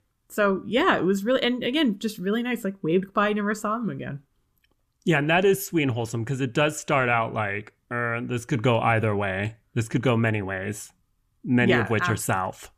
so yeah, it was really and again just really nice. Like waved goodbye, never saw him again. Yeah, and that is sweet and wholesome because it does start out like. This could go either way. This could go many ways, many yeah, of which